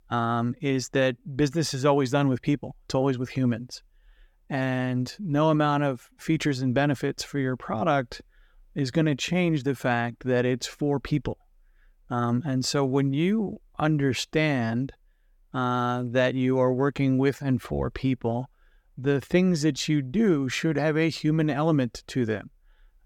um, is that business is always done with people, it's always with humans and no amount of features and benefits for your product is going to change the fact that it's for people um, and so when you understand uh, that you are working with and for people the things that you do should have a human element to them